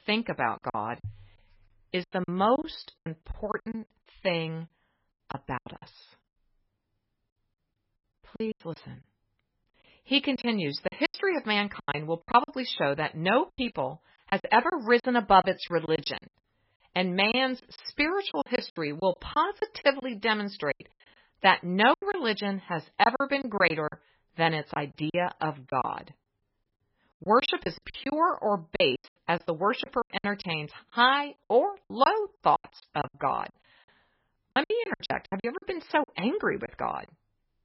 think about God is the most important thing about us. Please listen. He continues, the history of mankind will probably show that no people has ever risen above its religion, and man's spiritual history will positively demonstrate that no religion has ever been greater than its idea of God. Worship is pure or base as the worshiper entertains high or low thoughts of God. Let me interject have you ever been so angry with God?